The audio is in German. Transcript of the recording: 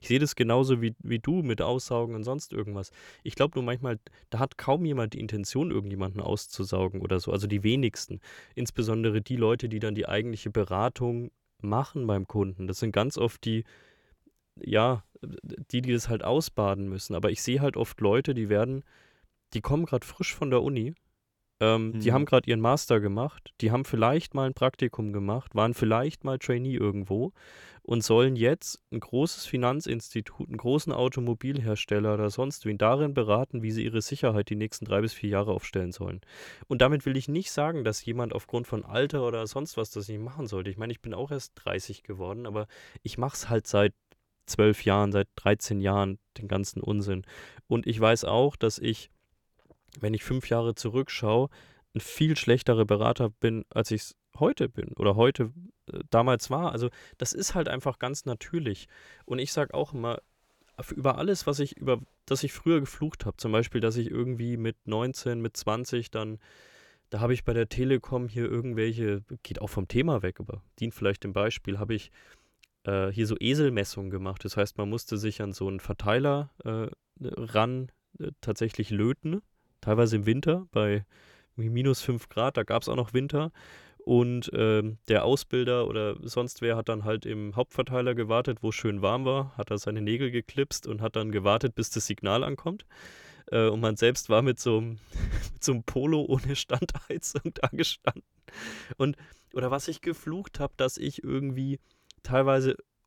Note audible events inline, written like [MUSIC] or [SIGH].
ich sehe das genauso wie, wie du mit Aussaugen und sonst irgendwas. Ich glaube nur manchmal, da hat kaum jemand die Intention, irgendjemanden auszusaugen oder so, also die wenigsten. Insbesondere die Leute, die dann die eigentliche Beratung machen beim Kunden. Das sind ganz oft die ja, die, die das halt ausbaden müssen. Aber ich sehe halt oft Leute, die werden, die kommen gerade frisch von der Uni, ähm, mhm. die haben gerade ihren Master gemacht, die haben vielleicht mal ein Praktikum gemacht, waren vielleicht mal Trainee irgendwo und sollen jetzt ein großes Finanzinstitut, einen großen Automobilhersteller oder sonst wie darin beraten, wie sie ihre Sicherheit die nächsten drei bis vier Jahre aufstellen sollen. Und damit will ich nicht sagen, dass jemand aufgrund von Alter oder sonst was das nicht machen sollte. Ich meine, ich bin auch erst 30 geworden, aber ich mache es halt seit zwölf Jahren, seit 13 Jahren den ganzen Unsinn. Und ich weiß auch, dass ich, wenn ich fünf Jahre zurückschaue, ein viel schlechterer Berater bin, als ich es heute bin oder heute damals war. Also das ist halt einfach ganz natürlich. Und ich sage auch immer, über alles, was ich, über, dass ich früher geflucht habe, zum Beispiel, dass ich irgendwie mit 19, mit 20, dann da habe ich bei der Telekom hier irgendwelche, geht auch vom Thema weg, aber dient vielleicht dem Beispiel, habe ich hier so Eselmessungen gemacht. Das heißt, man musste sich an so einen Verteiler äh, ran äh, tatsächlich löten. Teilweise im Winter bei minus 5 Grad. Da gab es auch noch Winter. Und äh, der Ausbilder oder sonst wer hat dann halt im Hauptverteiler gewartet, wo schön warm war, hat da seine Nägel geklipst und hat dann gewartet, bis das Signal ankommt. Äh, und man selbst war mit so, einem, [LAUGHS] mit so einem Polo ohne Standheizung da gestanden. Und, oder was ich geflucht habe, dass ich irgendwie... Teilweise